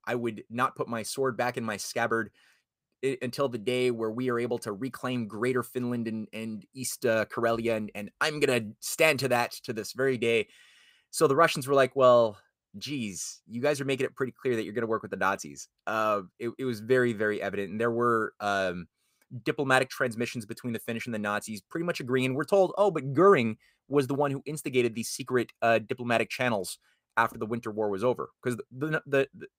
I would not put my sword back in my scabbard I- until the day where we are able to reclaim greater Finland and, and East uh, Karelia. And, and I'm going to stand to that to this very day. So the Russians were like, well. Geez, you guys are making it pretty clear that you're gonna work with the Nazis. Uh it, it was very, very evident. And there were um diplomatic transmissions between the Finnish and the Nazis pretty much agreeing. We're told, oh, but Goering was the one who instigated these secret uh diplomatic channels after the winter war was over. Because the the,